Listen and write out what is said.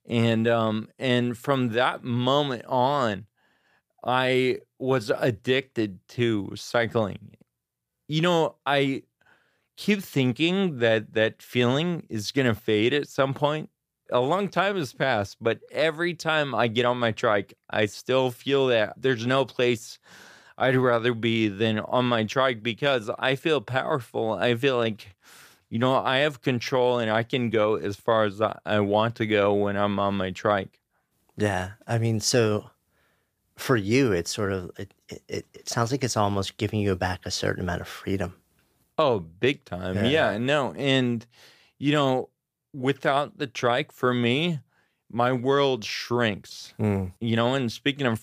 and um and from that moment on i was addicted to cycling you know i keep thinking that that feeling is gonna fade at some point a long time has passed but every time i get on my trike i still feel that there's no place i'd rather be than on my trike because i feel powerful i feel like you know, I have control and I can go as far as I want to go when I'm on my trike. Yeah. I mean, so for you it's sort of it it, it sounds like it's almost giving you back a certain amount of freedom. Oh big time, yeah. yeah no. And you know, without the trike for me, my world shrinks. Mm. You know, and speaking of